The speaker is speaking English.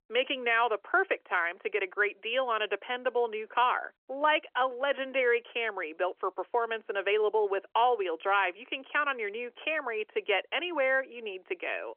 making now the perfect time to get a great deal on a dependable new car. Like a legendary Camry built for performance and available with all wheel drive, you can count on your new Camry to get anywhere you need to go.